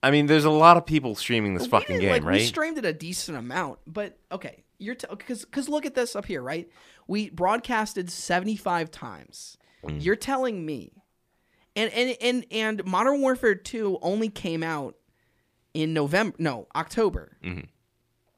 I mean, there's a lot of people streaming this we fucking game, like, right? We streamed it a decent amount, but okay, you're because t- because look at this up here, right? We broadcasted seventy five times. Mm. You're telling me, and and and and Modern Warfare two only came out in November, no October.